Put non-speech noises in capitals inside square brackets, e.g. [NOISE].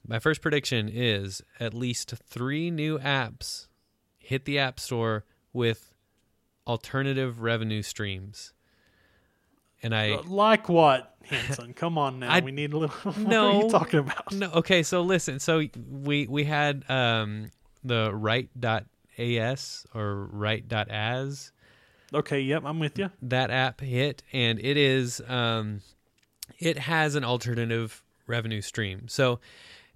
my first prediction is at least three new apps hit the app store with alternative revenue streams. And I like what, Hanson, come on now. I, we need a little more no, [LAUGHS] talking about. No okay, so listen, so we, we had um the write dot as or write okay yep i'm with you that app hit and it is um it has an alternative revenue stream so